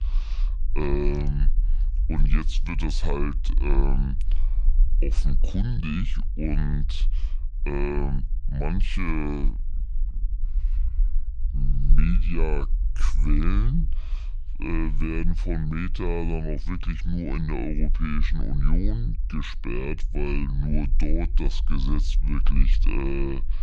und jetzt wird das halt ähm, offenkundig und ähm, manche Mediaquellen äh, werden von Meta dann auch wirklich nur in der Europäischen Union gesperrt, weil nur dort das Gesetz wirklich